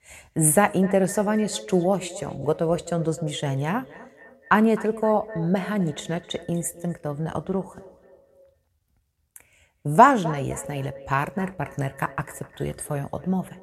Zainteresowanie z czułością, gotowością do zbliżenia, a nie tylko mechaniczne czy instynktowne odruchy. Ważne jest, na ile partner, partnerka akceptuje Twoją odmowę.